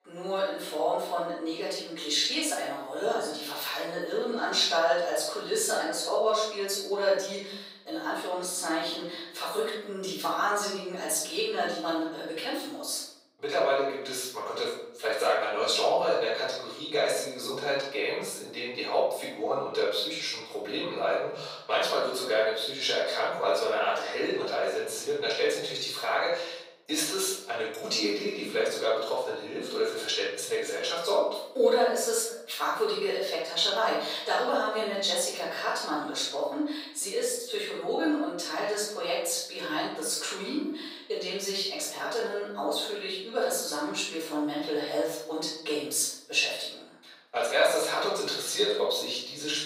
nur in Form von negativen Klischees eine Rolle, also die verfallene Irrenanstalt als Kulisse eines Horrorspiels oder die in Anführungszeichen verrückten, die Wahnsinnigen als Gegner, die man bekämpfen muss. Mittlerweile gibt es, man könnte vielleicht sagen, ein neues Genre in der Kategorie geistige Gesundheit Games, in denen die Hauptfiguren unter psychischen Problemen leiden. Manchmal wird sogar eine psychische Erkrankung als so eine Art Heldenreise inszeniert und da stellt sich natürlich die Frage, ist es eine gute Idee, die vielleicht sogar Betroffenen hilft oder für Verständnis in der Gesellschaft sorgt? Oder ist es fragwürdige Effekthascherei? Darüber haben wir mit Jessica Kartmann gesprochen. Sie ist Psychologin und Teil des Projekts Behind the Screen, in dem sich Expertinnen ausführlich über das Zusammenspiel von Mental Health und Games beschäftigen. Als erstes hat uns interessiert, ob sich diese